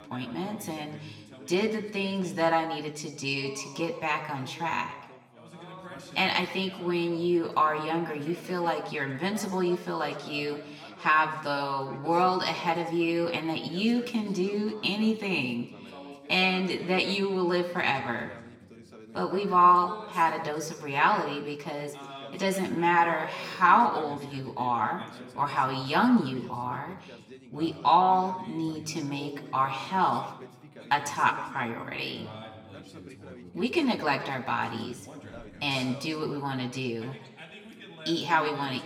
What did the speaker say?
and did the things that I needed to do to get back on track. And I think when you are younger, you feel like you're invincible, you feel like you have the world ahead of you, and that you can do anything, and that you will live forever. But we've all had a dose of reality because it doesn't matter how old you are or how young you are, we all need to make our health a top priority. We can neglect our bodies and do what we wanna do, eat how we wanna